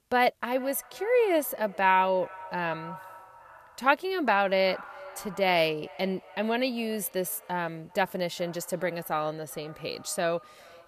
but i was curious about um, talking about it today and i want to use this um definition just to bring us all on the same page so